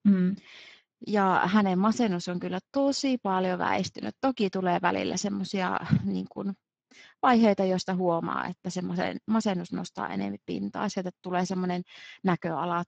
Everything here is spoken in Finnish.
Mm. Ja hänen masennus on kyllä tosi paljon väistynyt. Toki tulee välillä semmoisia niin vaiheita, joista huomaa, että se masennus nostaa enemmän pintaa. Sieltä tulee semmoinen